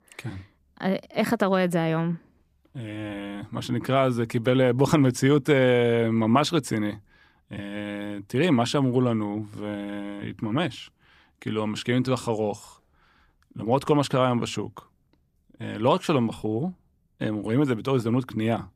כן. איך אתה רואה את זה היום? אה, מה שנקרא זה קיבל בוחן מציאות אה, ממש רציני. אה, תראי מה שאמרו לנו והתממש. כאילו המשקיעים לטווח ארוך, למרות כל מה שקרה היום בשוק, אה, לא רק שלא מכרו, הם רואים את זה בתור הזדמנות קנייה,